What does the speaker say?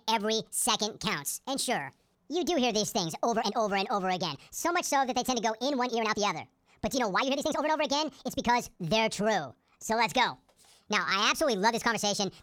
every second counts. And sure, you do hear these things over and over and over again, so much so that they tend to go in one ear and out the other. But do you know why you hear these things over and over again? It's because they're true. So let's go. Now, I absolutely love this conversation